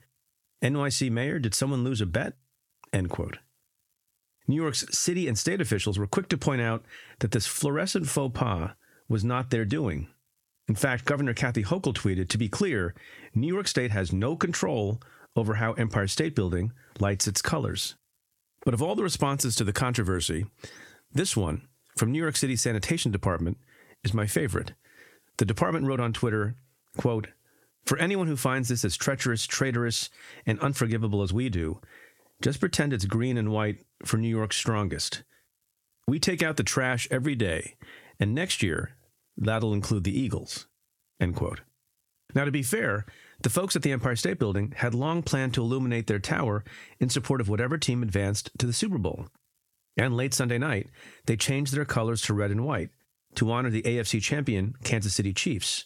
NYC mayor, did someone lose a bet? End quote. New York's city and state officials were quick to point out that this fluorescent faux pas was not their doing. In fact, Governor Kathy Hochul tweeted, to be clear, New York State has no control over how Empire State Building lights its colors. But of all the responses to the controversy, this one from New York City Sanitation Department is my favorite. The department wrote on Twitter, quote, "'For anyone who finds this as treacherous, traitorous, and unforgivable as we do, just pretend it's green and white for New York's strongest. We take out the trash every day, and next year, that'll include the Eagles. End quote. Now, to be fair, the folks at the Empire State Building had long planned to illuminate their tower in support of whatever team advanced to the Super Bowl. And late Sunday night, they changed their colors to red and white to honor the AFC champion, Kansas City Chiefs.